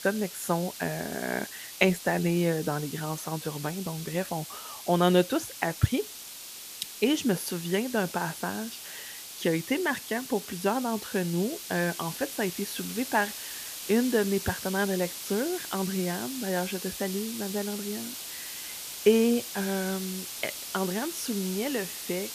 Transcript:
mais qui sont euh, installées euh, dans les grands centres urbains. Donc, bref, on, on en a tous appris. Et je me souviens d'un passage qui a été marquant pour plusieurs d'entre nous. Euh, en fait, ça a été soulevé par une de mes partenaires de lecture, Andréane. D'ailleurs, je te salue, ma belle Andréane. Et euh, Andréane soulignait le fait